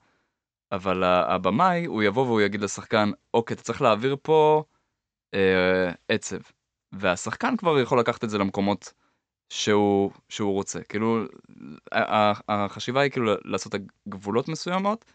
אבל הבמאי, הוא יבוא והוא יגיד לשחקן, אוקיי, אתה צריך להעביר פה אה, עצב. והשחקן כבר יכול לקחת את זה למקומות שהוא, שהוא רוצה. כאילו, החשיבה היא כאילו לעשות את גבולות מסוימות,